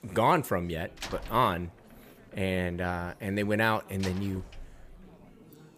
gone from yet but on and uh, and they went out and then you